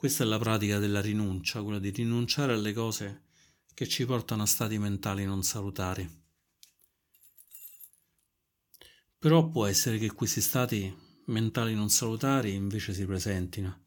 è la pratica della rinuncia: quella di rinunciare alle cose che ci portano a stati mentali non salutari. Però può essere che questi stati mentali non salutari invece si presentino.